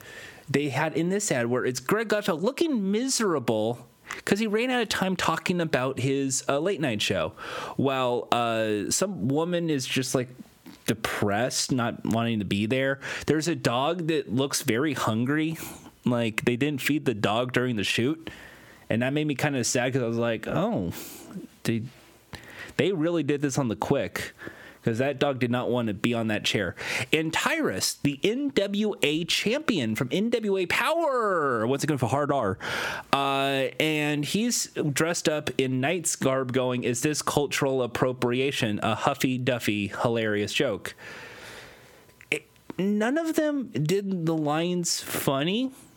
they had in this ad where it's Greg Gutfeld looking miserable because he ran out of time talking about his uh, late night show, while uh, some woman is just like depressed, not wanting to be there. There's a dog that looks very hungry, like they didn't feed the dog during the shoot, and that made me kind of sad because I was like, oh, they they really did this on the quick. Because that dog did not want to be on that chair. And Tyrus, the NWA champion from NWA Power, what's it going for? Hard R. Uh, and he's dressed up in knight's garb. Going, is this cultural appropriation? A huffy duffy, hilarious joke. None of them did the lines funny,